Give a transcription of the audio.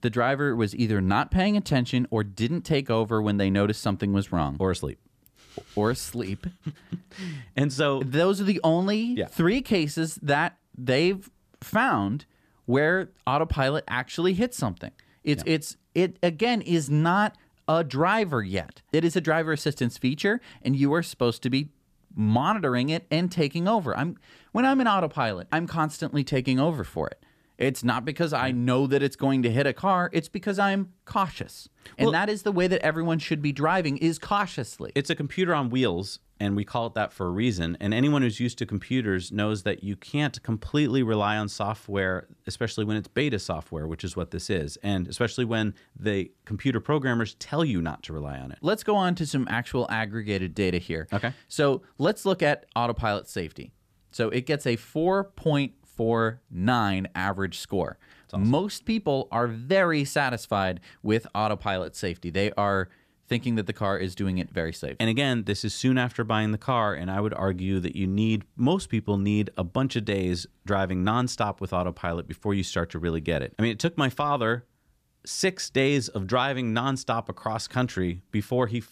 the driver was either not paying attention or didn't take over when they noticed something was wrong. Or asleep. or asleep. and so, those are the only yeah. three cases that they've found where autopilot actually hits something. It's, yeah. it's, it again is not a driver yet. It is a driver assistance feature, and you are supposed to be monitoring it and taking over i'm when i'm an autopilot i'm constantly taking over for it it's not because i know that it's going to hit a car it's because i'm cautious and well, that is the way that everyone should be driving is cautiously it's a computer on wheels and we call it that for a reason. And anyone who's used to computers knows that you can't completely rely on software, especially when it's beta software, which is what this is. And especially when the computer programmers tell you not to rely on it. Let's go on to some actual aggregated data here. Okay. So let's look at autopilot safety. So it gets a 4.49 average score. Awesome. Most people are very satisfied with autopilot safety. They are. Thinking that the car is doing it very safe. And again, this is soon after buying the car. And I would argue that you need most people need a bunch of days driving nonstop with autopilot before you start to really get it. I mean, it took my father six days of driving nonstop across country before he